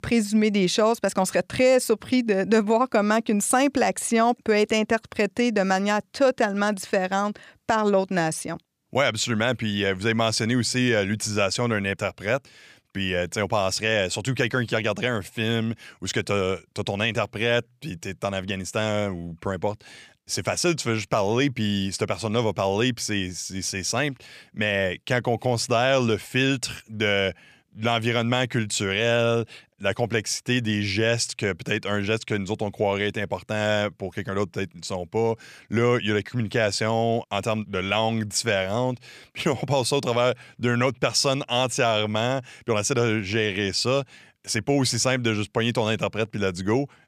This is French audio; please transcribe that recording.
présumer des choses parce qu'on serait très surpris de, de voir comment qu'une simple action peut être interprétée de manière totalement différente par l'autre nation. Oui, absolument. Puis, euh, vous avez mentionné aussi euh, l'utilisation d'un interprète puis, tu sais, on passerait... Surtout quelqu'un qui regarderait un film où est-ce que t'as, t'as ton interprète puis es en Afghanistan ou peu importe. C'est facile, tu veux juste parler puis cette personne-là va parler puis c'est, c'est, c'est simple. Mais quand on considère le filtre de... L'environnement culturel, la complexité des gestes, que peut-être un geste que nous autres, on croirait être important pour quelqu'un d'autre, peut-être ne le sont pas. Là, il y a la communication en termes de langues différentes. Puis on passe ça au travers d'une autre personne entièrement, puis on essaie de gérer ça. C'est pas aussi simple de juste poigner ton interprète, puis là, du